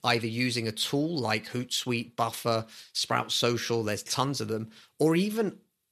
either using a tool like Hootsuite, Buffer, Sprout Social, there's tons of them, or even